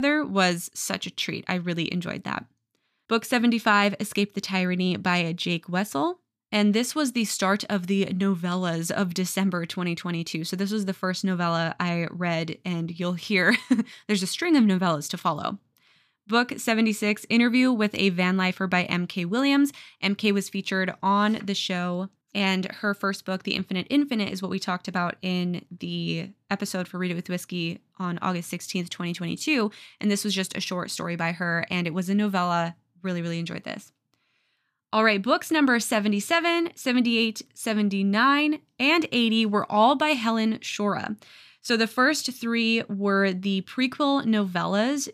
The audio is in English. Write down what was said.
was such a treat. I really enjoyed that. Book seventy-five, "Escape the Tyranny" by Jake Wessel, and this was the start of the novellas of December twenty twenty-two. So this was the first novella I read, and you'll hear there's a string of novellas to follow. Book seventy-six, "Interview with a Van Lifer" by M. K. Williams. M. K. was featured on the show. And her first book, The Infinite Infinite, is what we talked about in the episode for Read It With Whiskey on August 16th, 2022. And this was just a short story by her, and it was a novella. Really, really enjoyed this. All right, books number 77, 78, 79, and 80 were all by Helen Shora. So the first three were the prequel novellas